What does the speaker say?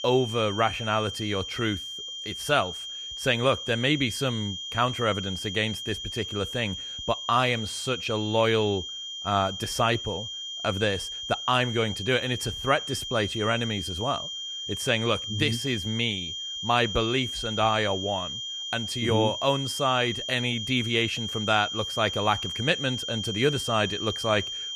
over rationality or truth itself. It's saying, look, there may be some counter-evidence against this particular thing, but i am such a loyal uh, disciple of this that i'm going to do it. and it's a threat display to your enemies as well. it's saying, look, mm-hmm. this is me. my beliefs and i are one. And to mm-hmm. your own side, any deviation from that looks like a lack of commitment. And to the other side, it looks like